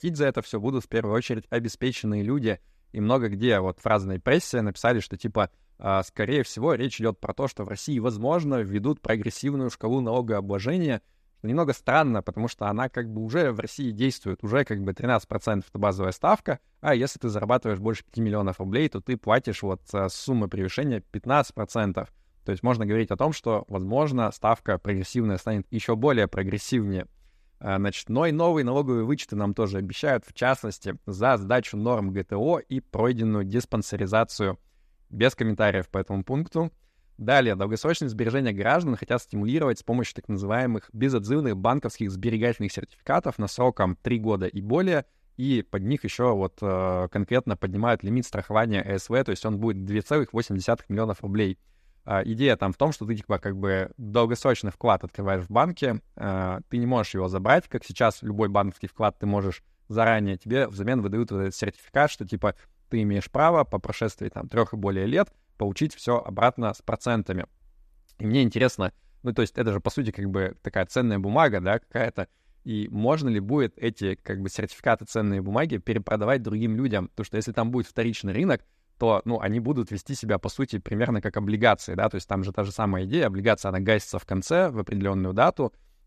за это все будут в первую очередь обеспеченные люди. И много где вот в разной прессе написали, что типа, скорее всего, речь идет про то, что в России, возможно, введут прогрессивную шкалу налогообложения. Немного странно, потому что она как бы уже в России действует, уже как бы 13% это базовая ставка, а если ты зарабатываешь больше 5 миллионов рублей, то ты платишь вот с суммы превышения 15%. То есть можно говорить о том, что, возможно, ставка прогрессивная станет еще более прогрессивнее. Значит, но и новые налоговые вычеты нам тоже обещают, в частности, за сдачу норм ГТО и пройденную диспансеризацию. Без комментариев по этому пункту. Далее, долгосрочные сбережения граждан хотят стимулировать с помощью так называемых безотзывных банковских сберегательных сертификатов на сроком 3 года и более, и под них еще вот э, конкретно поднимают лимит страхования СВ, то есть он будет 2,8 миллионов рублей. Э, идея там в том, что ты типа как бы долгосрочный вклад открываешь в банке, э, ты не можешь его забрать, как сейчас любой банковский вклад ты можешь заранее, тебе взамен выдают этот сертификат, что типа ты имеешь право по прошествии там трех и более лет получить все обратно с процентами. И мне интересно, ну, то есть это же, по сути, как бы такая ценная бумага, да, какая-то, и можно ли будет эти, как бы, сертификаты ценные бумаги перепродавать другим людям, потому что если там будет вторичный рынок, то, ну, они будут вести себя, по сути, примерно как облигации, да, то есть там же та же самая идея, облигация, она гасится в конце, в определенную дату,